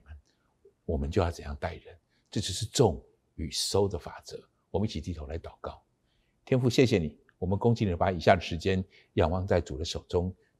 们，我们就要怎样待人。这就是种与收的法则。我们一起低头来祷告，天父，谢谢你，我们恭敬地把以下的时间仰望在主的手中